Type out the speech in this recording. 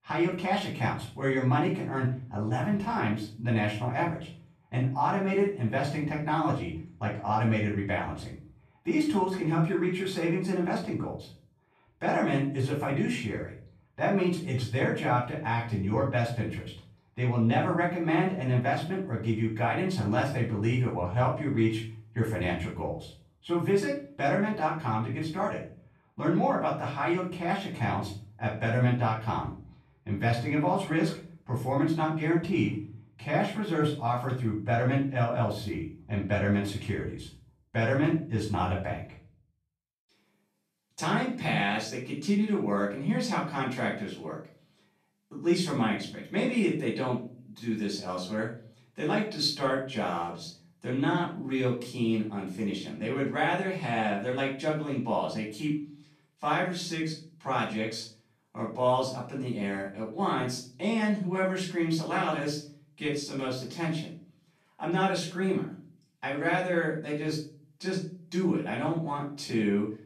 high yield cash accounts where your money can earn 11 times the national average and automated investing technology like automated rebalancing these tools can help you reach your savings and investing goals betterment is a fiduciary that means it's their job to act in your best interest they will never recommend an investment or give you guidance unless they believe it will help you reach your financial goals so visit betterment.com to get started learn more about the high-yield cash accounts at betterment.com investing involves risk performance not guaranteed Cash reserves offered through Betterment LLC and Betterment Securities. Betterment is not a bank. Time passed, they continue to work, and here's how contractors work, at least from my experience. Maybe if they don't do this elsewhere. They like to start jobs, they're not real keen on finishing them. They would rather have, they're like juggling balls. They keep five or six projects or balls up in the air at once, and whoever screams the loudest gets the most attention. I'm not a screamer. I'd rather they just just do it. I don't want to